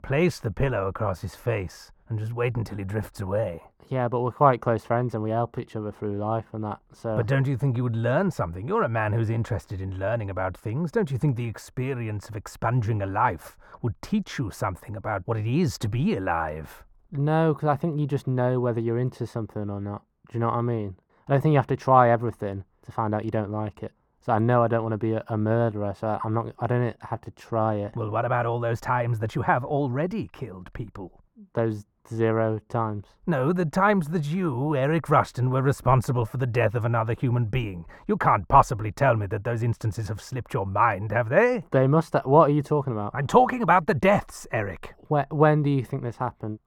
place the pillow across his face and just wait until he drifts away. Yeah, but we're quite close friends and we help each other through life and that, so. But don't you think you would learn something? You're a man who's interested in learning about things. Don't you think the experience of expunging a life would teach you something about what it is to be alive? No, because I think you just know whether you're into something or not do you know what I mean I don't think you have to try everything to find out you don't like it so I know I don't want to be a murderer so I'm not I don't have to try it well what about all those times that you have already killed people those Zero times. No, the times that you, Eric Rushton, were responsible for the death of another human being. You can't possibly tell me that those instances have slipped your mind, have they? They must have. What are you talking about? I'm talking about the deaths, Eric. Wh- when do you think this happened?